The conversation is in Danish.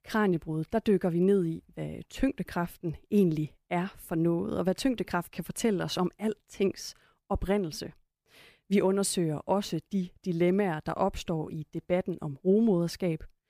Kranjebrud, der dykker vi ned i, hvad tyngdekraften egentlig er for noget, og hvad tyngdekraft kan fortælle os om altings oprindelse. Vi undersøger også de dilemmaer, der opstår i debatten om romoderskab.